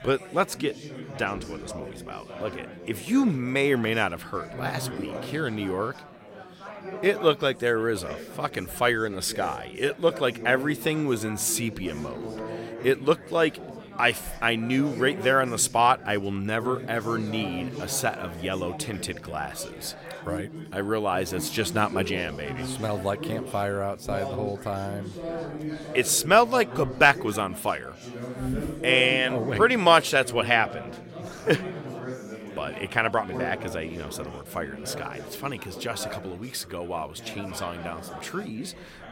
But let's get down to what this movie's about look it if you may or may not have heard last week here in New York, it looked like there is a fucking fire in the sky. It looked like everything was in sepia mode. It looked like I, I knew right there on the spot I will never ever need a set of yellow tinted glasses right I realize that's just not my jam baby smelled like campfire outside the whole time. It smelled like Quebec was on fire. And oh, pretty much that's what happened. but it kind of brought me back because I, you know, said the word fire in the sky. And it's funny because just a couple of weeks ago while I was chainsawing down some trees,